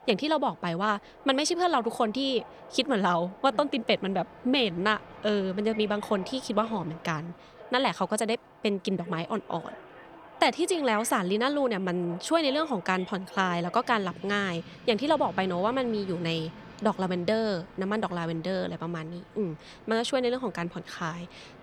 ย่างที่เราบอกไปว่ามันไม่ใช่เพื่อเราทุกคนที่คิดเหมือนเราว่าต้นตินเป็ดมันแบบเหม็นอะเออมันจะมีบางคนที่คิดว่าหอมเหมือนกันนั่นแหละเขาก็จะได้เป็นกลิ่นดอกไม้อ่อนๆแต่ที่จริงแล้วสารลินาลูเนี่ยมันช่วยในเรื่องของการผ่อนคลายแล้วก็การหลับง่ายอย่างที่เราบอกไปเนอะว่ามันมีอยู่ในดอกลาเวนเดอร์น้ำมันดอกลาเวนเดอร์อะไรประมาณนี้อืมันก็ช่วยในเรื่องของการผ่อนคลาย